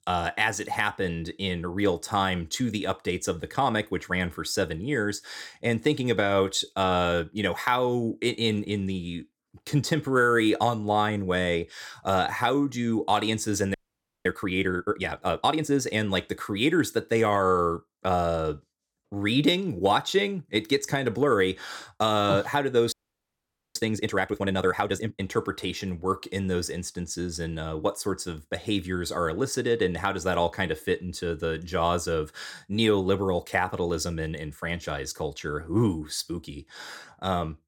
as it happened in real time to the updates of the comic, which ran for seven years, and thinking about uh, you know how in in the contemporary online way, uh, how do audiences and their creator or, yeah uh, audiences and like the creators that they are. Uh, Reading, watching, it gets kind of blurry. Uh, how do those things interact with one another? How does in- interpretation work in those instances? And uh, what sorts of behaviors are elicited? And how does that all kind of fit into the jaws of neoliberal capitalism and, and franchise culture? Ooh, spooky. Um,